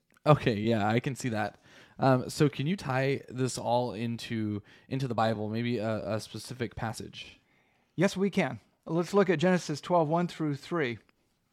Okay, yeah, I can see that. Um, so, can you tie this all into, into the Bible, maybe a, a specific passage? Yes, we can. Let's look at Genesis 12, 1 through 3,